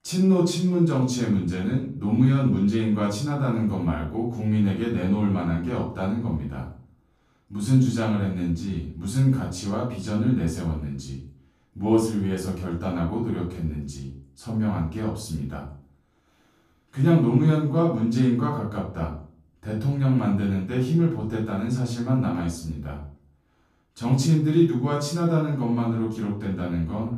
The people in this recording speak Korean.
친노 친문 정치의 문제는 노무현 문재인과 친하다는 것 말고 국민에게 내놓을 만한 게 없다는 겁니다. 무슨 주장을 했는지, 무슨 가치와 비전을 내세웠는지. 무엇을 위해서 결단하고 노력했는지 선명한 게 없습니다. 그냥 노무현과 문재인과 가깝다, 대통령 만드는데 힘을 보탰다는 사실만 남아 있습니다. 정치인들이 누구와 친하다는 것만으로 기록된다는 건